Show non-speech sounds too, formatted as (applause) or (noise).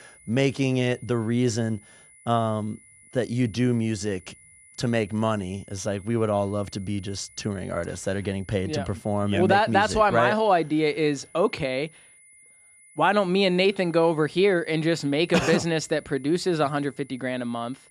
making it the reason um, that you do music to make money it's like we would all love to be just touring artists that are getting paid yeah. to perform yeah. and well make that, that's music, why right? my whole idea is okay why don't me and nathan go over here and just make a business (laughs) that produces 150 grand a month